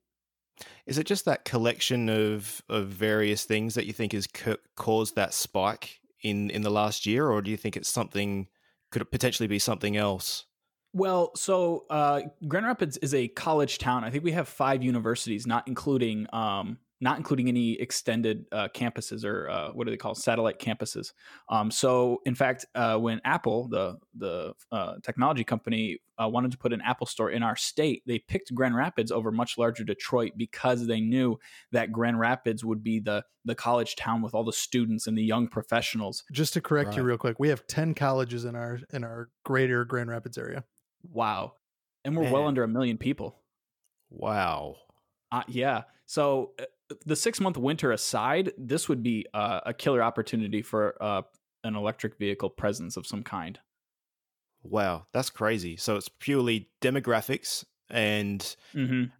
Is it just that collection of, of various things that you think has co- caused that spike in in the last year, or do you think it's something? Could it potentially be something else. Well, so uh, Grand Rapids is a college town. I think we have five universities, not including um, not including any extended uh, campuses or uh, what do they call satellite campuses. Um, so, in fact, uh, when Apple, the the uh, technology company, uh, wanted to put an Apple store in our state, they picked Grand Rapids over much larger Detroit because they knew that Grand Rapids would be the the college town with all the students and the young professionals. Just to correct right. you, real quick, we have ten colleges in our in our greater Grand Rapids area. Wow. And we're Man. well under a million people. Wow. Uh, yeah. So, uh, the six month winter aside, this would be uh, a killer opportunity for uh, an electric vehicle presence of some kind. Wow. That's crazy. So, it's purely demographics and. Mm-hmm